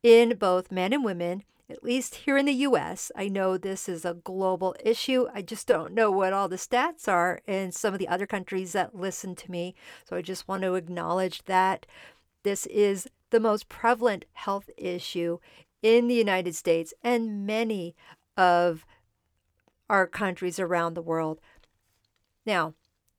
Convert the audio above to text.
in both men and women, at least here in the US. I know this is a global issue. I just don't know what all the stats are in some of the other countries that listen to me. So I just want to acknowledge that this is the most prevalent health issue in the United States and many of our countries around the world. Now,